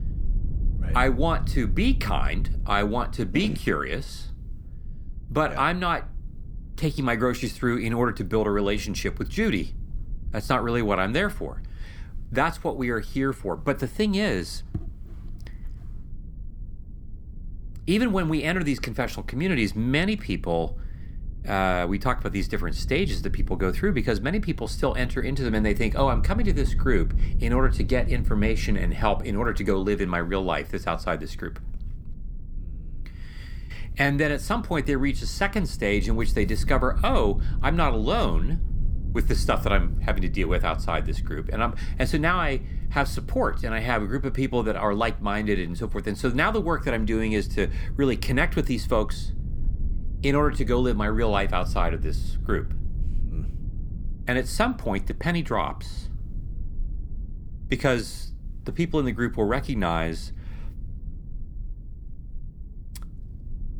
Right. I want to be kind, I want to be curious, but yeah. I'm not. Taking my groceries through in order to build a relationship with Judy. That's not really what I'm there for. That's what we are here for. But the thing is, even when we enter these confessional communities, many people, uh, we talk about these different stages that people go through because many people still enter into them and they think, oh, I'm coming to this group in order to get information and help in order to go live in my real life that's outside this group. And then at some point, they reach a second stage in which they discover, oh, I'm not alone with the stuff that I'm having to deal with outside this group. And, I'm, and so now I have support and I have a group of people that are like minded and so forth. And so now the work that I'm doing is to really connect with these folks in order to go live my real life outside of this group. Mm-hmm. And at some point, the penny drops because the people in the group will recognize.